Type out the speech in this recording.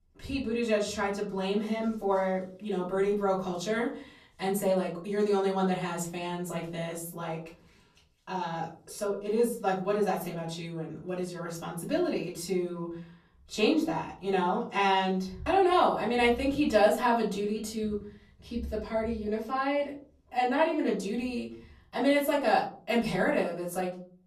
Pete Buttigieg tried to blame him for, you know, Bernie bro culture and say like you're the only one that has fans like this like uh so it is like what does that say about you and what is your responsibility to change that, you know? And I don't know. I mean, I think he does have a duty to keep the party unified and not even a duty. I mean, it's like a imperative. It's like